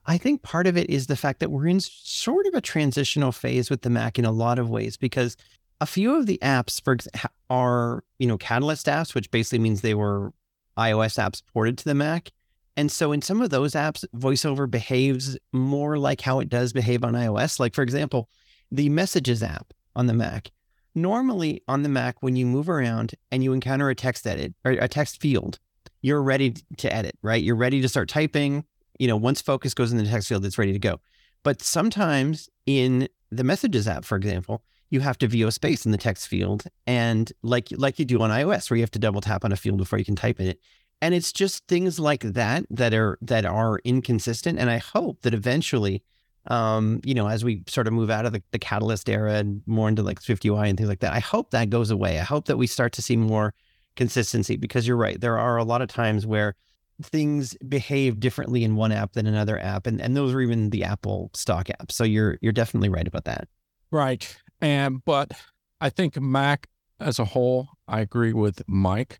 i think part of it is the fact that we're in sort of a transitional phase with the mac in a lot of ways because a few of the apps for ex- are you know catalyst apps which basically means they were iOS apps ported to the Mac and so in some of those apps voiceover behaves more like how it does behave on iOS like for example the messages app on the Mac normally on the Mac when you move around and you encounter a text edit or a text field you're ready to edit right you're ready to start typing you know once focus goes in the text field it's ready to go but sometimes in the messages app for example you have to view a space in the text field and like like you do on iOS where you have to double tap on a field before you can type in it. And it's just things like that, that are that are inconsistent. And I hope that eventually, um, you know, as we sort of move out of the, the catalyst era and more into like 50 UI and things like that, I hope that goes away. I hope that we start to see more consistency because you're right. There are a lot of times where things behave differently in one app than another app. And, and those are even the Apple stock apps. So you're you're definitely right about that. Right and um, but i think mac as a whole i agree with mike